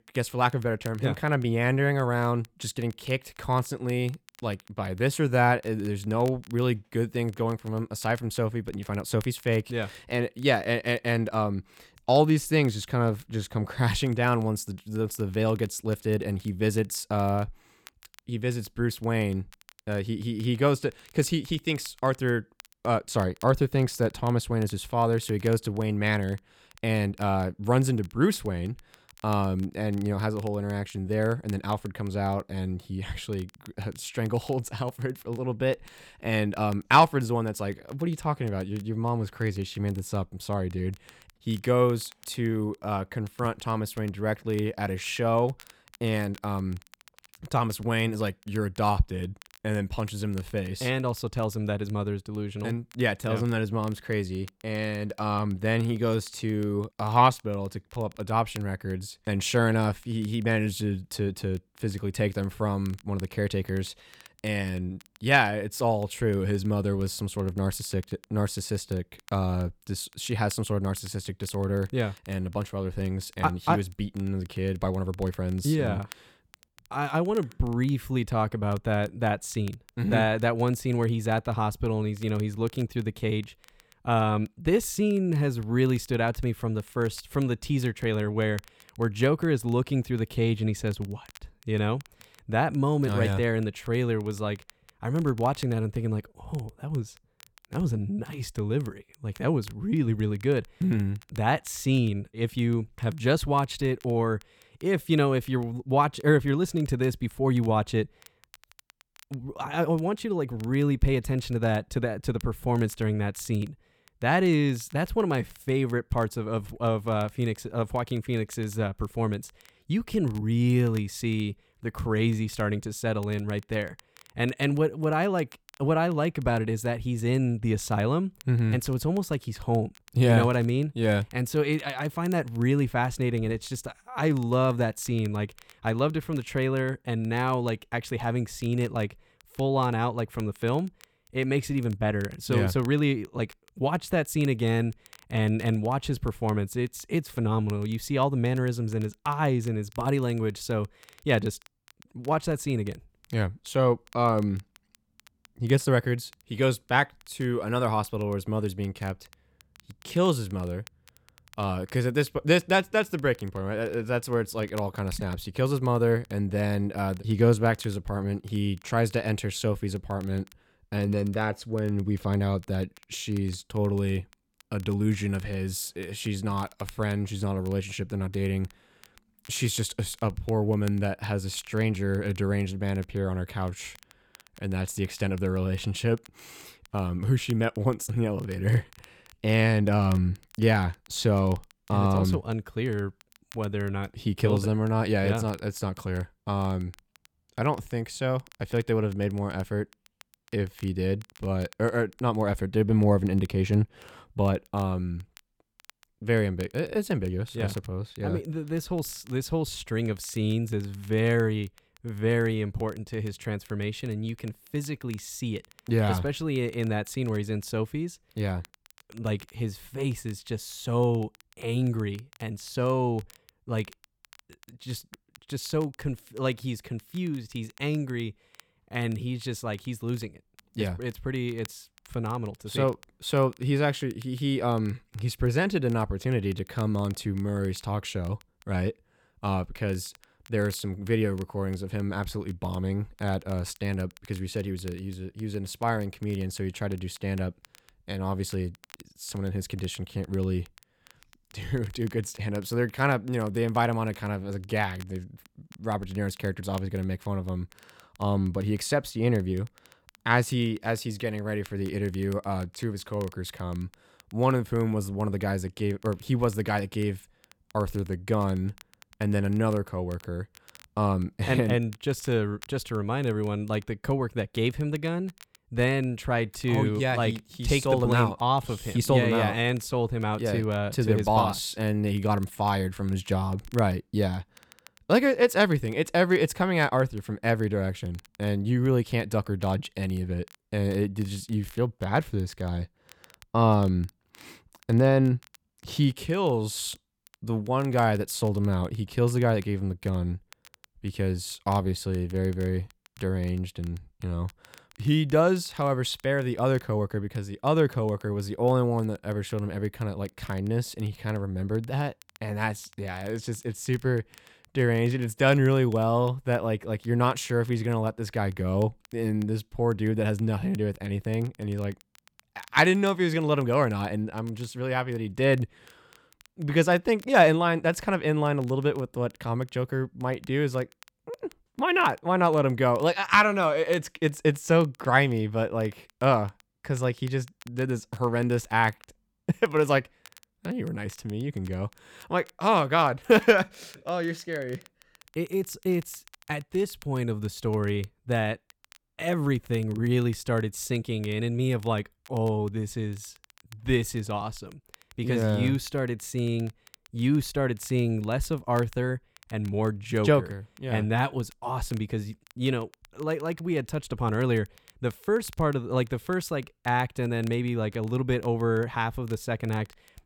guess for lack of a better term yeah. him kind of meandering around just getting kicked constantly like by this or that there's no really good thing going from him aside from sophie but you find out sophie's fake yeah and yeah and, and um all these things just kind of just come crashing down once the once the veil gets lifted and he visits uh he visits bruce wayne uh he he, he goes to because he he thinks arthur uh, sorry, Arthur thinks that Thomas Wayne is his father. So he goes to Wayne Manor and uh, runs into Bruce Wayne um, and, you know, has a whole interaction there. And then Alfred comes out and he actually uh, strangleholds Alfred for a little bit. And um, Alfred is the one that's like, what are you talking about? Your, your mom was crazy. She made this up. I'm sorry, dude. He goes to uh, confront Thomas Wayne directly at a show. And um, Thomas Wayne is like, you're adopted. And then punches him in the face, and also tells him that his mother is delusional. And yeah, tells yep. him that his mom's crazy. And um, then he goes to a hospital to pull up adoption records, and sure enough, he he managed to, to to physically take them from one of the caretakers. And yeah, it's all true. His mother was some sort of narcissistic narcissistic. Uh, dis- she has some sort of narcissistic disorder. Yeah, and a bunch of other things. And I, he I, was beaten as a kid by one of her boyfriends. Yeah. And, I, I want to briefly talk about that that scene mm-hmm. that that one scene where he's at the hospital and he's you know he's looking through the cage. Um, this scene has really stood out to me from the first from the teaser trailer where where Joker is looking through the cage and he says what you know that moment oh, right yeah. there in the trailer was like I remember watching that and thinking like oh that was that was a nice delivery like that was really really good mm-hmm. that scene if you have just watched it or. If you know if you're watch or if you're listening to this before you watch it, I want you to like really pay attention to that to that to the performance during that scene. That is that's one of my favorite parts of of, of uh, Phoenix of walking Phoenix's uh, performance. You can really see the crazy starting to settle in right there. and and what, what I like what I like about it is that he's in the asylum mm-hmm. and so it's almost like he's home. Yeah. you know what i mean yeah and so it, i find that really fascinating and it's just i love that scene like i loved it from the trailer and now like actually having seen it like full on out like from the film it makes it even better so yeah. so really like watch that scene again and and watch his performance it's it's phenomenal you see all the mannerisms in his eyes and his body language so yeah just watch that scene again yeah so um he gets the records he goes back to another hospital where his mother's being kept he kills his mother. Because uh, at this point, that's that's the breaking point, right? That's where it's like it all kind of snaps. He kills his mother and then uh, he goes back to his apartment. He tries to enter Sophie's apartment. And then that's when we find out that she's totally a delusion of his. She's not a friend. She's not a relationship. They're not dating. She's just a, a poor woman that has a stranger, a deranged man, appear on her couch. And that's the extent of their relationship, um, who she met once in the elevator. And um, yeah, so um, and it's also unclear whether or not he kills, kills them him. or not. Yeah, yeah, it's not. It's not clear. Um, I don't think so. I feel like they would have made more effort if he did, but or, or not more effort. there have been more of an indication, but um, very ambiguous. It's ambiguous, yeah. I suppose. Yeah, I mean, this whole this whole string of scenes is very, very important to his transformation, and you can physically see it. Yeah, especially in that scene where he's in Sophie's. Yeah like his face is just so angry and so like just just so conf- like he's confused he's angry and he's just like he's losing it it's, yeah it's pretty it's phenomenal to so, see so so he's actually he, he um he's presented an opportunity to come on to murray's talk show right Uh, because there are some video recordings of him absolutely bombing at uh stand-up because we said he was a he was, a, he was an aspiring comedian so he tried to do stand-up and obviously someone in his condition can't really do, do good stand-up so they're kind of you know they invite him on a kind of as a gag They've, robert de niro's character is obviously going to make fun of him um, but he accepts the interview as he as he's getting ready for the interview uh, two of his coworkers come one of whom was one of the guys that gave or he was the guy that gave arthur the gun and then another coworker um, and, and and just to just to remind everyone like the coworker that gave him the gun then tried to oh, yeah, like he take all the money off of him. He sold yeah, him out Yeah, and sold him out yeah, to, uh, to to their his boss, boss, and he got him fired from his job. Right? Yeah. Like it's everything. It's every. It's coming at Arthur from every direction, and you really can't duck or dodge any of it. And it, it just you feel bad for this guy. Um, and then he kills the one guy that sold him out. He kills the guy that gave him the gun, because obviously very very deranged, and you know. He does however spare the other coworker because the other coworker was the only one that ever showed him every kind of like kindness and he kind of remembered that and that's yeah it's just it's super deranged and it's done really well that like like you're not sure if he's going to let this guy go and this poor dude that has nothing to do with anything and he's like I didn't know if he was going to let him go or not and I'm just really happy that he did because I think yeah in line that's kind of in line a little bit with what comic joker might do is like why not why not let him go like i don't know it's it's it's so grimy but like uh because like he just did this horrendous act but it's like oh, you were nice to me you can go i'm like oh god oh you're scary. It, it's it's at this point of the story that everything really started sinking in and me of like oh this is this is awesome because yeah. you started seeing you started seeing less of arthur and more joker, joker yeah. and that was awesome because you know like like we had touched upon earlier the first part of the, like the first like act and then maybe like a little bit over half of the second act